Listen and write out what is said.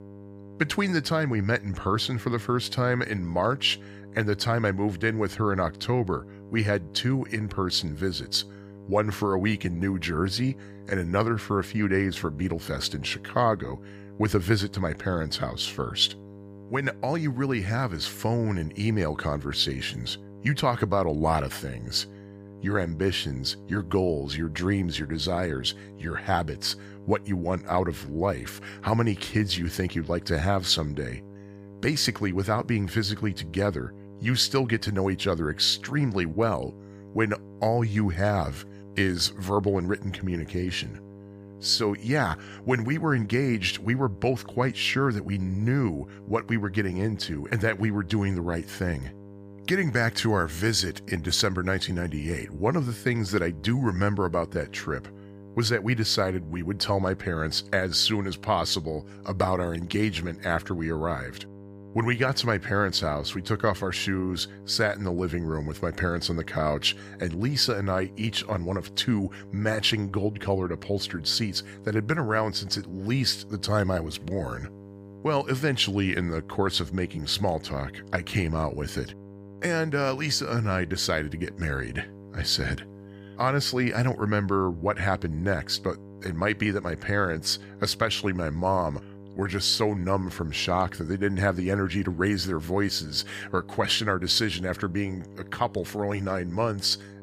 between the time we met in person for the first time in march and the time i moved in with her in october we had two in person visits. One for a week in New Jersey, and another for a few days for Beetlefest in Chicago, with a visit to my parents' house first. When all you really have is phone and email conversations, you talk about a lot of things your ambitions, your goals, your dreams, your desires, your habits, what you want out of life, how many kids you think you'd like to have someday. Basically, without being physically together, you still get to know each other extremely well when all you have. Is verbal and written communication. So yeah, when we were engaged, we were both quite sure that we knew what we were getting into and that we were doing the right thing. Getting back to our visit in December 1998, one of the things that I do remember about that trip was that we decided we would tell my parents as soon as possible about our engagement after we arrived. When we got to my parents' house, we took off our shoes, sat in the living room with my parents on the couch, and Lisa and I each on one of two matching gold colored upholstered seats that had been around since at least the time I was born. Well, eventually, in the course of making small talk, I came out with it. And uh, Lisa and I decided to get married, I said. Honestly, I don't remember what happened next, but it might be that my parents, especially my mom, were just so numb from shock that they didn't have the energy to raise their voices or question our decision after being a couple for only nine months